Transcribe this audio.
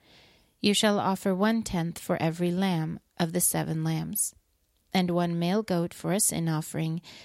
You shall offer one tenth for every lamb of the seven lambs, and one male goat for a sin offering,